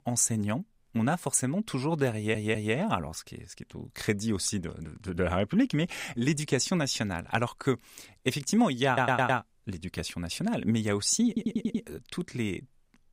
enseignant, on a forcément toujours derrière, alors ce qui est, ce qui est au crédit aussi de, de, de la République, mais l'éducation nationale. Alors que, effectivement, il y a l'éducation nationale, mais il y a aussi toutes les.